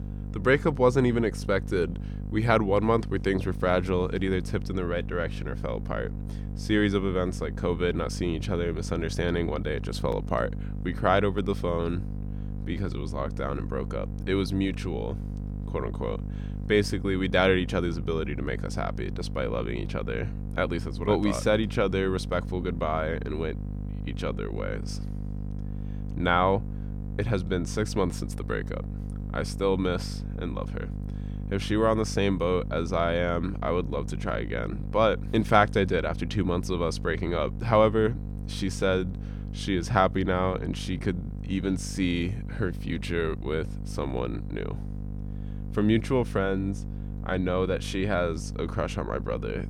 The breakup wasn't even expected. We had one month where things were fragile, it either tipped in the right direction or fell apart. Series of events like COVID, not seeing each other, misunderstanding, one day it just fell apart. We cried over the phone because it was locked down and broke up. It was mutual, quote unquote. Basically, we doubted each other's ability to make us happy, despite loving each other. At least that's what but I we thought. we said each other respectful goodbye and went each other ways. Now, it has been six months since the breakup. I still miss and love her. If she were on the same boat as I am, I would love to try again. But in fact, I did after two months of us breaking up. However, she said she is happy now and she could even see her future with someone new. From mutual friends, I know that she has a crush on my brother.